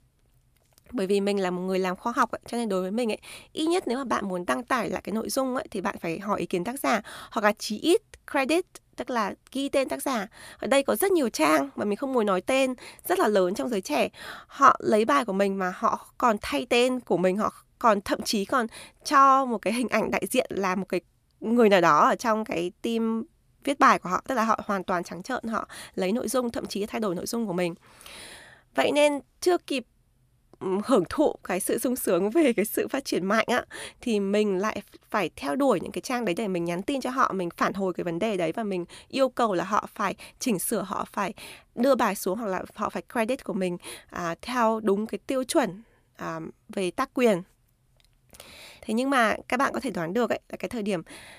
bởi vì mình là một người làm khoa học ấy, cho nên đối với mình ấy ít nhất nếu mà bạn muốn đăng tải lại cái nội dung ấy thì bạn phải hỏi ý kiến tác giả hoặc là chỉ ít credit tức là ghi tên tác giả ở đây có rất nhiều trang mà mình không muốn nói tên rất là lớn trong giới trẻ họ lấy bài của mình mà họ còn thay tên của mình họ còn thậm chí còn cho một cái hình ảnh đại diện là một cái người nào đó ở trong cái team viết bài của họ tức là họ hoàn toàn trắng trợn họ lấy nội dung thậm chí thay đổi nội dung của mình vậy nên chưa kịp hưởng thụ cái sự sung sướng về cái sự phát triển mạnh á thì mình lại phải theo đuổi những cái trang đấy để mình nhắn tin cho họ, mình phản hồi cái vấn đề đấy và mình yêu cầu là họ phải chỉnh sửa, họ phải đưa bài xuống hoặc là họ phải credit của mình à, theo đúng cái tiêu chuẩn à, về tác quyền Thế nhưng mà các bạn có thể đoán được ấy, là cái thời điểm